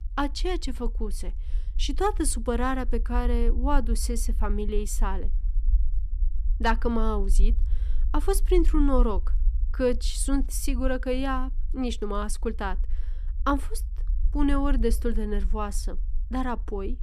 a ceea ce făcuse și toată supărarea pe care o adusese familiei sale. Dacă m-a auzit, a fost printr-un noroc, căci sunt sigură că ea nici nu m-a ascultat. Am fost uneori destul de nervoasă, dar apoi